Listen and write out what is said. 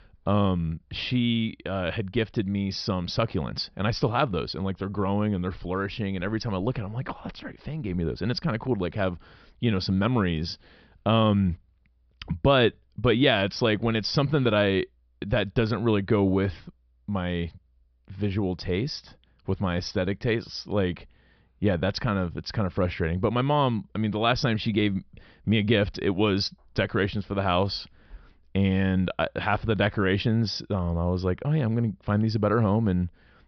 Um, she uh, had gifted me some succulents, and I still have those, and like they're growing and they're flourishing. And every time I look at them, I'm like, "Oh, that's right, Fang gave me those." And it's kind of cool to like have, you know, some memories. Um, but but yeah, it's like when it's something that I that doesn't really go with my visual taste, with my aesthetic tastes. Like, yeah, that's kind of it's kind of frustrating. But my mom, I mean, the last time she gave me a gift, it was decorations for the house and I, half of the decorations um, i was like oh yeah i'm gonna find these a better home and